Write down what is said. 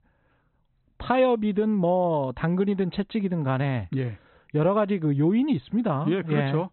당근이든 채찍이든간에 예. 여러 가지 그 요인이 있습니다. 예, 그렇죠.